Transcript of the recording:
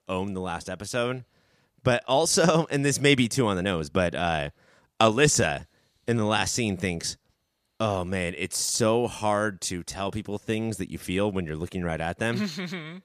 own the last episode, but also, and this may be two on the nose, but uh, Alyssa in the last scene thinks, oh man, it's so hard to tell people things that you feel when you're looking right at them.